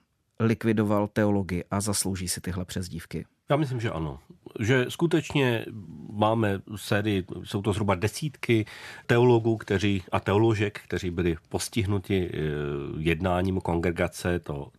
Likvidoval teologi a zaslouží si tyhle přezdívky. Já myslím, že ano. Že skutečně máme série, jsou to zhruba desítky teologů kteří, a teoložek, kteří byli postihnuti jednáním kongregace, to,